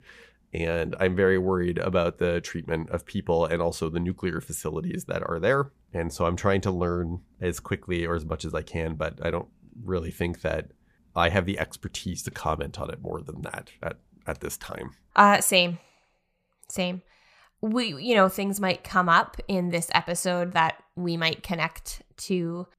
and I'm very worried about the treatment of people and also the nuclear facilities that are there. And so I'm trying to learn as quickly or as much as I can. But I don't really think that I have the expertise to comment on it more than that at at this time. Uh, same, same. We you know, things might come up in this episode that we might connect to